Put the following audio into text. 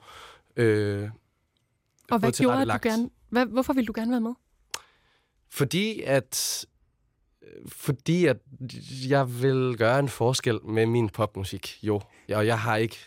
Øh, og hvad gjorde du lagt? gerne? Hvad, hvorfor ville du gerne være med? Fordi at fordi at jeg vil gøre en forskel med min popmusik. Jo, jeg har ikke